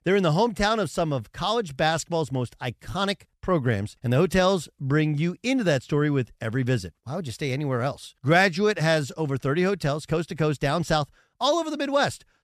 They're in the hometown of some of college basketball's most iconic programs. And the hotels bring you into that story with every visit. Why would you stay anywhere else? Graduate has over 30 hotels, coast to coast, down south, all over the Midwest.